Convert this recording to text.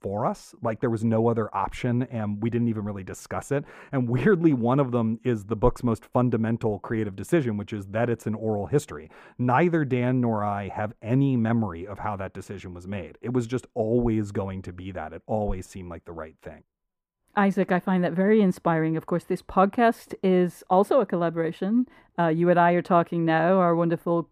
us. Like there was no other option and we didn't even really discuss it. And weirdly, one of them is the book's most fundamental creative decision, which is that it's an oral history. Neither Dan nor I have any memory of how that decision was made. It was just always going to be that, it always seemed like the right thing. Isaac, I find that very inspiring. Of course, this podcast is also a collaboration. Uh, you and I are talking now. Our wonderful